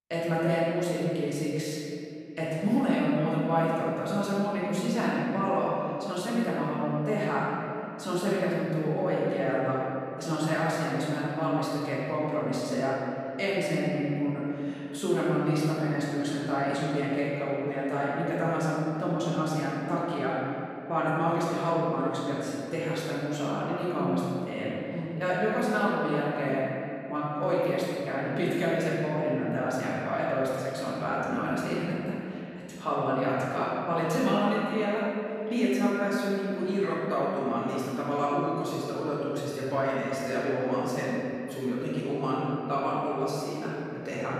että mä teen musiikkia siksi, että mulle ei ole muuta vaihtoehtoa. Se on se mun niin kuin sisäinen palo, se on se, mitä mä haluan tehdä, se on se, mikä tuntuu oikealta ja se on se asia, missä mä en ole valmis tekemään kompromisseja. En sen niin kuin suuremman listamenestyksen tai isompien keikkalukujen tai minkä tahansa tuommoisen asian takia, vaan että mä oikeasti haluan vain yksinkertaisesti tehdä sitä musaa, niin niin kauan mä sitä teen. Mm. Ja jokaisen albumin jälkeen mä oon oikeasti käynyt pitkällisen pohdinnan tämän asiankaan ja toistaiseksi on päätynyt aina siihen, että, että haluan jatkaa valitsemallani tiellä. Niin, että sä oot päässyt niin kuin irrottautumaan niistä tavallaan ulkoisista odotuksista ja paineista ja luomaan sen sun jotenkin oman tavan olla siinä ja tehdä?